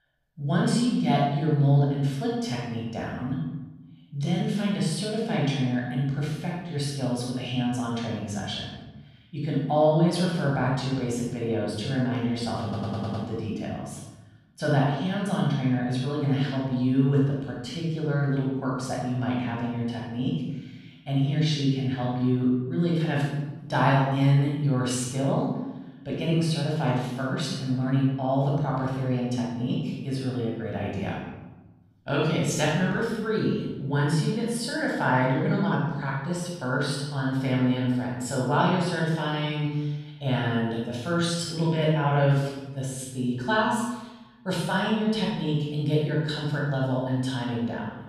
once you get your mold and flick technique down, then find a certified trainer and perfect your skills with a hands on training session. You can always refer back to your basic videos to remind yourself of the details so that hands-on trainer is really going to help you with the particular little quirks that you might have in your technique and he or she can help you really kind of dial in your skill but getting certified first and learning all the proper theory and technique is really a great idea okay step number three once you get certified you're going to want to practice first on family and friends so while you're certifying and the first little bit out of this the class Refine your technique and get your comfort level and timing down.